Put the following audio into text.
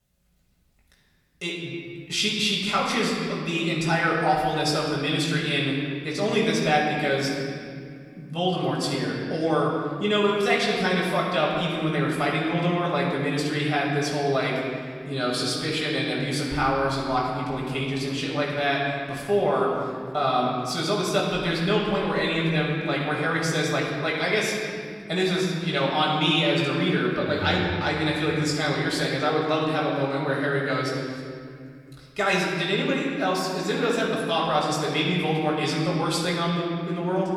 It she she couches the entire awfulness of the ministry in it's only this bad because Voldemort's here or you know it was actually kind of fucked up even when they were fighting Voldemort like the ministry had this whole like you know suspicion and abuse of powers and locking people in cages and shit like that before um so there's all this stuff but there's no point where any of them like where Harry says like like I guess and this is you know on me as the reader but like mm-hmm. I I I feel like this is kind of what you're saying is I would love to have a moment where Harry goes guys did anybody else has anybody else had the thought process that maybe voldemort isn't the worst thing on the in the world